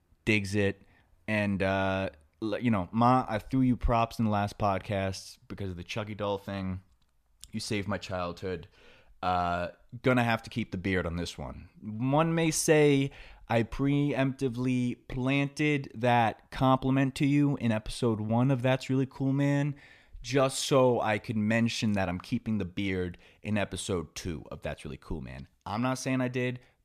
digs it and uh, you know ma I threw you props in the last podcast because of the Chucky doll thing you saved my childhood uh gonna have to keep the beard on this one one may say I preemptively planted that compliment to you in episode one of that's really cool man. Just so I could mention that I'm keeping the beard in episode two of That's Really Cool, man. I'm not saying I did,